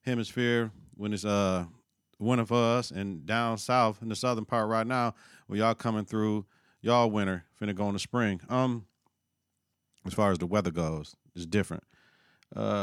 hemisphere. When it's uh winter for us and down south in the southern part right now, when y'all coming through y'all winter, finna go in the spring. Um, as far as the weather goes, it's different. Uh,